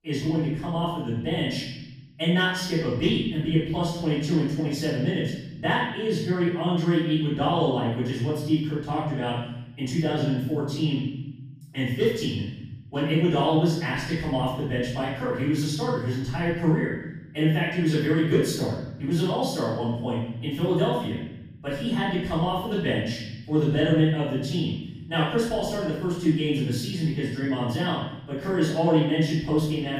is going to come off of the bench and not skip a beat and be a plus 22 in 27 minutes. That is very Andre Iguodala like, which is what Steve Kerr talked about in 2014 and 15 when Iguodala was asked to come off the bench by Kerr. He was a starter his entire career. And in fact, he was a very good starter. He was an all star at one point in Philadelphia, but he had to come off of the bench for the betterment of the team. Now, Chris Paul started the first two games of the season because Draymond's out, but Kerr has already mentioned post game